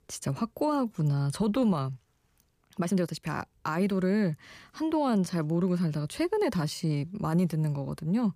진짜 확고하구나. 저도 막, 말씀드렸다시피, 아이돌을 한동안 잘 모르고 살다가 최근에 다시 많이 듣는 거거든요.